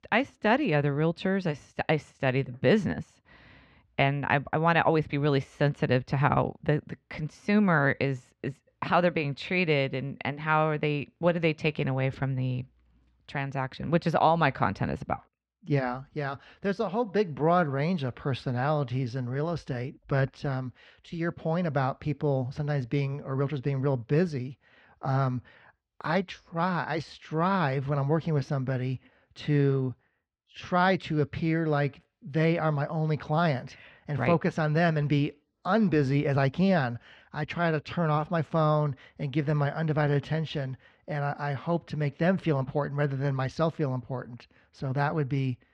I study other realtors. I, st- I study the business and I, I want to always be really sensitive to how the, the consumer is, is, how they're being treated, and and how are they? What are they taking away from the transaction? Which is all my content is about. Yeah, yeah. There's a whole big, broad range of personalities in real estate, but um, to your point about people sometimes being or realtors being real busy, um, I try, I strive when I'm working with somebody to try to appear like they are my only client and right. focus on them and be. Unbusy as I can, I try to turn off my phone and give them my undivided attention, and I, I hope to make them feel important rather than myself feel important. So that would be